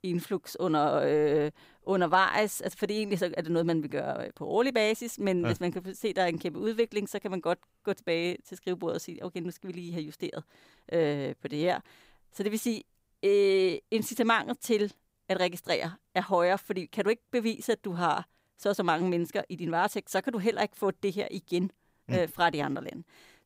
influx undervejs, øh, under altså fordi egentlig så er det noget, man vil gøre på årlig basis, men ja. hvis man kan se, at der er en kæmpe udvikling, så kan man godt gå tilbage til skrivebordet og sige, okay, nu skal vi lige have justeret øh, på det her. Så det vil sige, at øh, incitamentet til at registrere er højere, fordi kan du ikke bevise, at du har så og så mange mennesker i din varetægt, så kan du heller ikke få det her igen øh, mm. fra de andre lande.